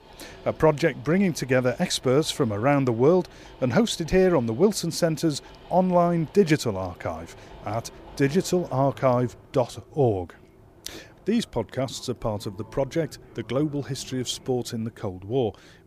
a project bringing together experts from around the world and hosted here on the Wilson Centre's online digital archive at digitalarchive.org these podcasts are part of the project the global history of sport in the cold war